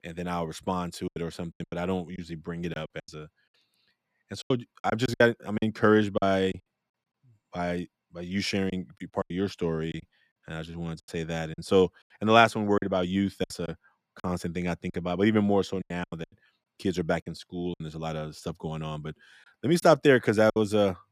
and then I'll respond to it or something. But I don't usually bring it up as a. And so I've just got I'm encouraged by, by by you sharing part of your story, and I just wanted to say that. And so and the last one, worried about youth. That's a constant thing I think about. But even more so now that kids are back in school and there's a lot of stuff going on. But let me stop there because that was a